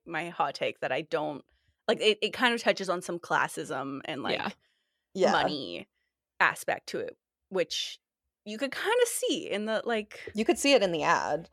my hot take that I don't like. It it kind of touches on some classism and like yeah. Yeah. money aspect to it, which you could kind of see in the like you could see it in the ad.